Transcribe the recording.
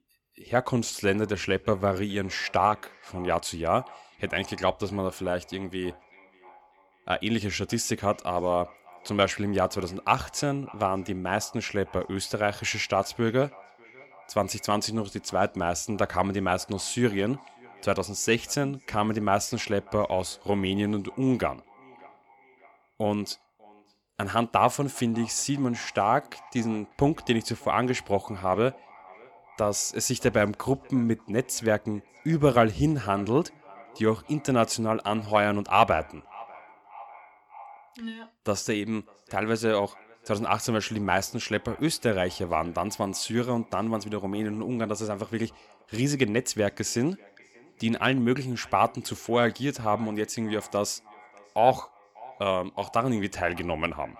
Herkunftsländer der Schlepper variieren stark von Jahr zu Jahr. Ich hätte eigentlich geglaubt, dass man da vielleicht irgendwie eine ähnliche Statistik hat, aber zum Beispiel im Jahr 2018 waren die meisten Schlepper österreichische Staatsbürger, 2020 noch die zweitmeisten, da kamen die meisten aus Syrien. 2016 kamen die meisten Schlepper aus Rumänien und Ungarn. Und anhand davon, finde ich, sieht man stark diesen Punkt, den ich zuvor angesprochen habe, dass es sich dabei um Gruppen mit Netzwerken überall hin handelt, die auch international anheuern und arbeiten. Dass da eben teilweise auch 2018 zum Beispiel die meisten Schlepper Österreicher waren, dann waren es Syrer und dann waren es wieder Rumänien und Ungarn, dass es einfach wirklich riesige Netzwerke sind. Die in allen möglichen Sparten zuvor agiert haben und jetzt irgendwie auf das auch, ähm, auch daran irgendwie teilgenommen haben.